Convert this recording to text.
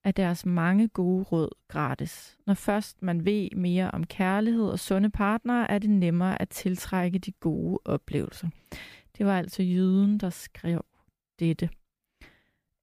af deres mange gode råd gratis. Når først man ved mere om kærlighed og sunde partnere, er det nemmere at tiltrække de gode oplevelser. Det var altså juden, der skrev dette.